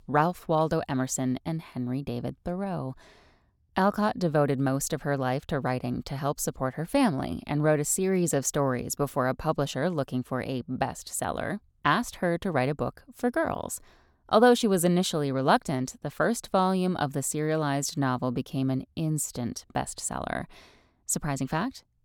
Ralph Waldo Emerson and Henry David Thoreau. Alcott devoted most of her life to writing to help support her family and wrote a series of stories before a publisher looking for a bestseller asked her to write a book for girls. Although she was initially reluctant, the first volume of the serialized novel became an instant bestseller. Surprising fact